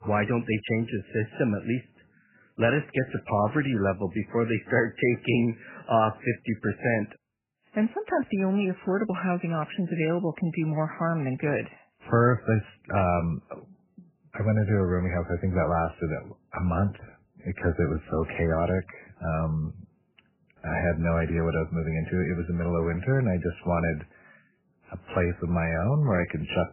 why don't they change the system? At least let us get to poverty level before they start taking off fifty percent. And sometimes the only affordable housing options available can do more harm than good. First, I um. I went into a rooming house. I think that lasted a month because it was so chaotic. Um, I had no idea what I was moving into. It was the middle of winter, and I just wanted a place of my own where I could shut